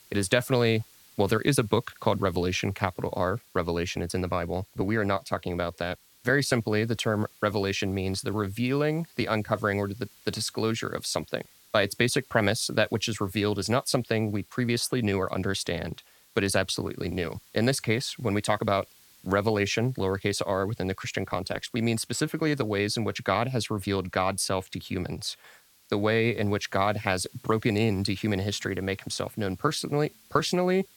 It is definitely, well, there is a book called Revelation, capital R, Revelation, it's in the Bible, but we are not talking about that. Very simply, the term revelation means the revealing, the uncovering, or the, the disclosure of something. By its basic premise, that which is revealed is not something we previously knew or understand, but is absolutely new. In this case, when we talk about revelation, lowercase r within the Christian context, we mean specifically the ways in which God has revealed God's self to humans, the way in which God has broken into human history to make himself known personally, personally,